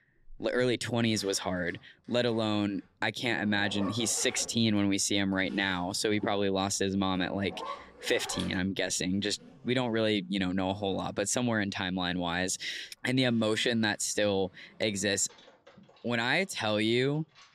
early 20s was hard let alone i can't imagine he's 16 when we see him right now so he probably lost his mom at like 15 i'm guessing just we don't really you know know a whole lot but somewhere in timeline wise and the emotion that still exists when I tell you,